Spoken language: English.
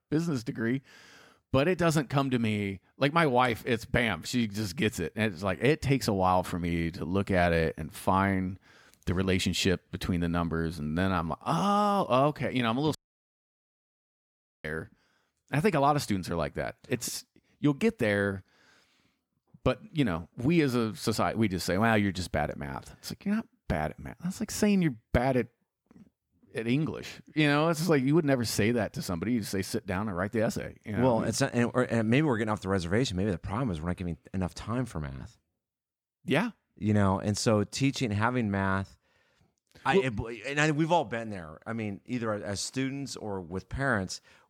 business degree, but it doesn't come to me like my wife. It's bam. She just gets it. And it's like, it takes a while for me to look at it and find the relationship between the numbers. And then I'm like, Oh, okay. You know, I'm a little there. And I think a lot of students are like that. It's you'll get there, but you know, we as a society, we just say, well, you're just bad at math. It's like, you're not bad at math. That's like saying you're bad at, in English, you know, it's just like you would never say that to somebody. You say, sit down and write the essay. You know? Well, it's, not, and, or, and maybe we're getting off the reservation. Maybe the problem is we're not giving enough time for math. Yeah. You know, and so teaching, having math, well, I, it, and I, we've all been there. I mean, either as students or with parents,